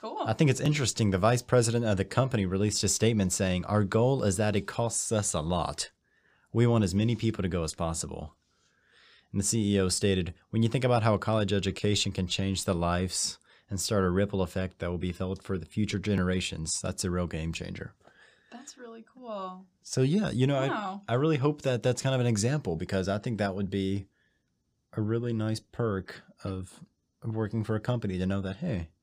Cool. I think it's interesting the vice president of the company released a statement saying our goal is that it costs us a lot. We want as many people to go as possible. And the CEO stated when you think about how a college education can change the lives and start a ripple effect that will be felt for the future generations. That's a real game changer. That's really cool. So, yeah, you know, wow. I, I really hope that that's kind of an example because I think that would be a really nice perk of, of working for a company to know that, hey,